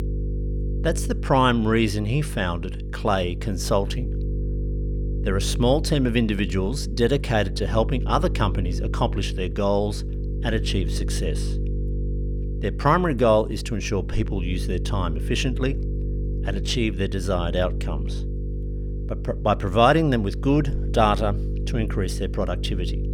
That's the prime reason he founded Clay Consulting. They're a small team of individuals dedicated to helping other companies accomplish their goals and achieve success. Their primary goal is to ensure people use their time efficiently and achieve their desired outcomes. But by providing them with good data to increase their productivity.